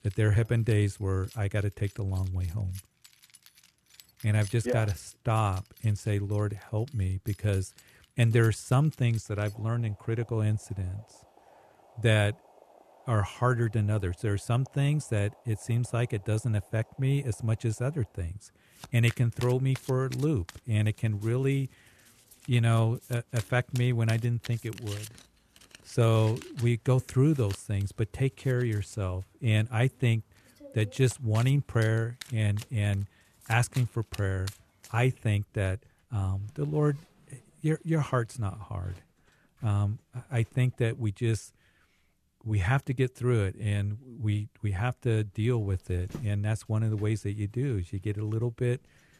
That there have been days where I got to take the long way home. And I've just got to stop and say, Lord, help me. Because, and there are some things that I've learned in critical incidents that are harder than others. There are some things that it seems like it doesn't affect me as much as other things. And it can throw me for a loop. And it can really, you know, affect me when I didn't think it would. So we go through those things, but take care of yourself. And I think that just wanting prayer and, and, Asking for prayer, I think that um, the Lord, your your heart's not hard. Um, I think that we just we have to get through it, and we we have to deal with it. And that's one of the ways that you do is you get a little bit,